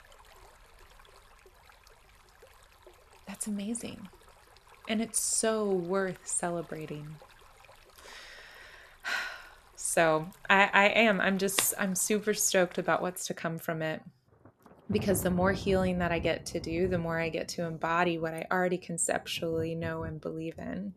That's amazing. And it's so worth celebrating so I, I am i'm just i'm super stoked about what's to come from it because the more healing that i get to do the more i get to embody what i already conceptually know and believe in